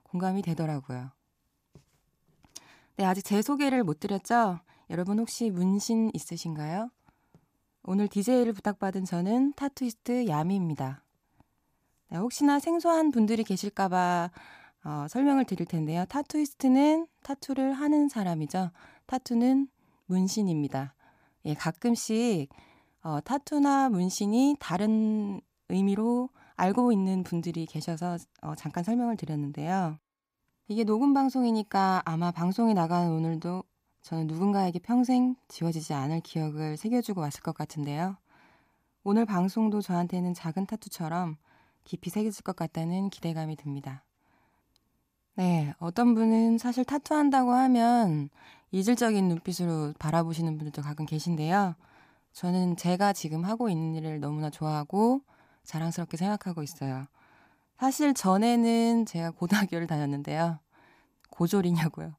공감이 되더라고요. 네, 아직 제 소개를 못 드렸죠? 여러분 혹시 문신 있으신가요? 오늘 디제이를 부탁받은 저는 타투이스트 야미입니다. 네, 혹시나 생소한 분들이 계실까봐 어, 설명을 드릴 텐데요. 타투이스트는 타투를 하는 사람이죠. 타투는 문신입니다. 예, 가끔씩 어, 타투나 문신이 다른 의미로 알고 있는 분들이 계셔서 어, 잠깐 설명을 드렸는데요. 이게 녹음 방송이니까 아마 방송이 나간 오늘도 저는 누군가에게 평생 지워지지 않을 기억을 새겨주고 왔을 것 같은데요. 오늘 방송도 저한테는 작은 타투처럼 깊이 새겨질 것 같다는 기대감이 듭니다. 네, 어떤 분은 사실 타투한다고 하면 이질적인 눈빛으로 바라보시는 분들도 가끔 계신데요. 저는 제가 지금 하고 있는 일을 너무나 좋아하고 자랑스럽게 생각하고 있어요. 사실 전에는 제가 고등학교를 다녔는데요. 고졸이냐고요?